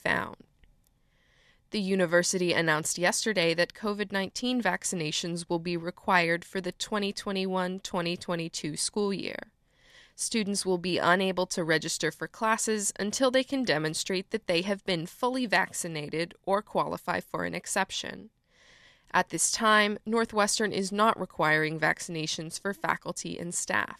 The university announced yesterday that COVID 19 vaccinations will be required for the 2021 2022 school year. Students will be unable to register for classes until they can demonstrate that they have been fully vaccinated or qualify for an exception. At this time, Northwestern is not requiring vaccinations for faculty and